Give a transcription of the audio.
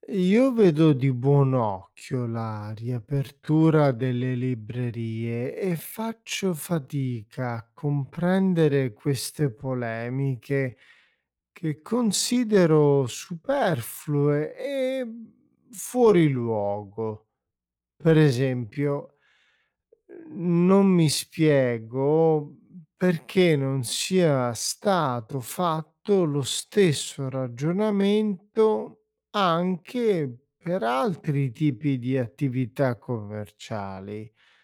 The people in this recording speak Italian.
Io vedo di buon occhio la riapertura delle librerie e faccio fatica a comprendere queste polemiche che considero superflue e fuori luogo. Per esempio, non mi spiego perché non sia stato fatto lo stesso ragionamento anche per altri tipi di attività commerciali.